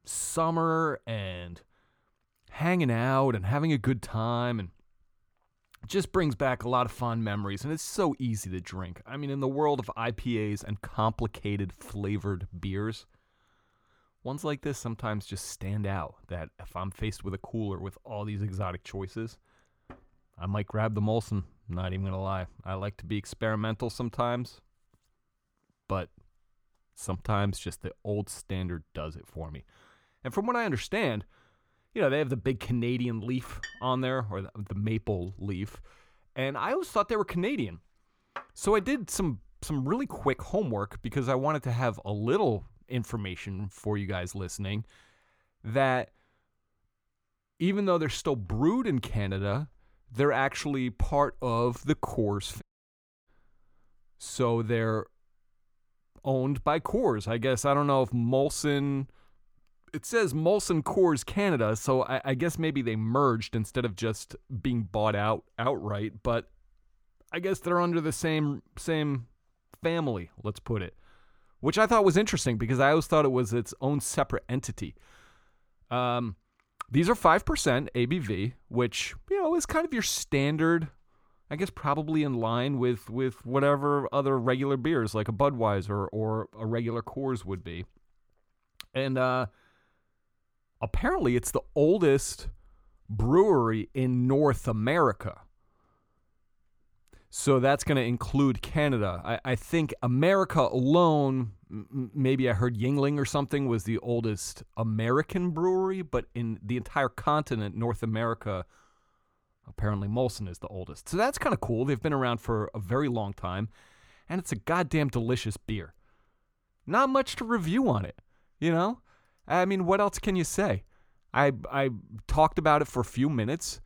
summer and hanging out and having a good time. And just brings back a lot of fond memories. And it's so easy to drink. I mean, in the world of IPAs and complicated flavored beers, ones like this sometimes just stand out that if I'm faced with a cooler with all these exotic choices, I might grab the Molson. Not even going to lie. I like to be experimental sometimes, but sometimes just the old standard does it for me. And from what I understand, you know, they have the big Canadian leaf on there or the maple leaf, and I always thought they were Canadian. So I did some some really quick homework because I wanted to have a little information for you guys listening that even though they're still brewed in Canada, they're actually part of the Coors family, so they're owned by Coors. I guess I don't know if Molson—it says Molson Coors Canada—so I, I guess maybe they merged instead of just being bought out outright. But I guess they're under the same same family. Let's put it, which I thought was interesting because I always thought it was its own separate entity. Um. These are five percent ABV, which you know is kind of your standard. I guess probably in line with with whatever other regular beers like a Budweiser or a regular Coors would be. And uh, apparently, it's the oldest brewery in North America. So that's going to include Canada. I, I think America alone—maybe m- I heard Yingling or something—was the oldest American brewery. But in the entire continent, North America, apparently Molson is the oldest. So that's kind of cool. They've been around for a very long time, and it's a goddamn delicious beer. Not much to review on it, you know. I mean, what else can you say? I I talked about it for a few minutes,